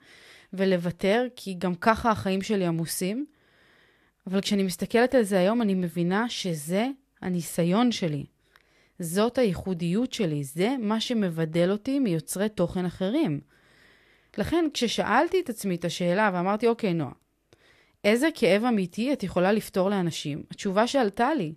ולוותר, כי גם ככה החיים שלי עמוסים. אבל כשאני מסתכלת על זה היום, אני מבינה שזה הניסיון שלי. זאת הייחודיות שלי, זה מה שמבדל אותי מיוצרי תוכן אחרים. לכן, כששאלתי את עצמי את השאלה ואמרתי, אוקיי, נועה, איזה כאב אמיתי את יכולה לפתור לאנשים? התשובה שעלתה לי,